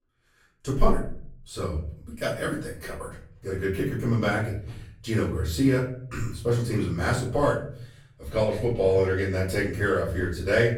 to punter. So we got everything covered. Got a good kicker coming back, and Gino Garcia. special teams, a massive part. Of college football that are getting that taken care of here today,